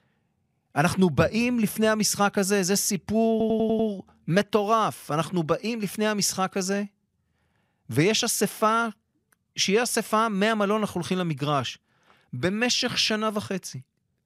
אנחנו באים לפני המשחק הזה, זה סיפור מטורף. אנחנו באים לפני המשחק הזה, ויש אספה, שיהיה אספה מהמלון, אנחנו הולכים למגרש. במשך שנה וחצי,